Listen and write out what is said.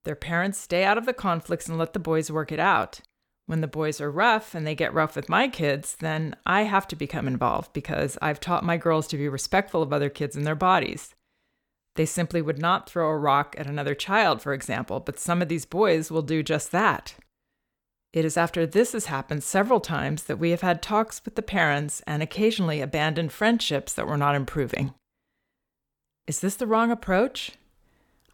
Their parents stay out of the conflicts and let the boys work it out. When the boys are rough and they get rough with my kids, then I have to become involved because I've taught my girls to be respectful of other kids and their bodies. They simply would not throw a rock at another child, for example, but some of these boys will do just that. It is after this has happened several times that we have had talks with the parents and occasionally abandoned friendships that were not improving. Is this the wrong approach?